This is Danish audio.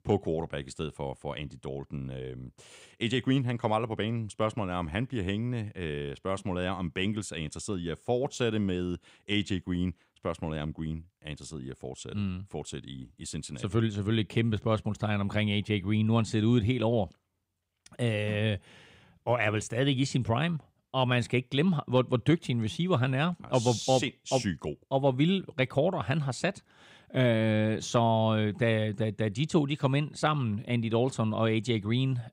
på quarterback i stedet for, for Andy Dalton. Øhm, AJ Green, han kommer aldrig på banen. Spørgsmålet er, om han bliver hængende. Øh, spørgsmålet er, om Bengals er interesseret i at fortsætte med AJ Green. Spørgsmålet er, om Green er interesseret i at fortsætte, mm. fortsætte i, i Cincinnati. Selvfølgelig, selvfølgelig et kæmpe spørgsmålstegn omkring AJ Green. Nu har han set ud et helt år. Øh, og er vel stadig i sin prime? Og man skal ikke glemme, hvor, hvor dygtig en receiver han er. Og hvor, hvor, god. Og, og, og hvor vilde rekorder han har sat. Øh, så da, da, da de to de kom ind sammen, Andy Dalton og AJ Green,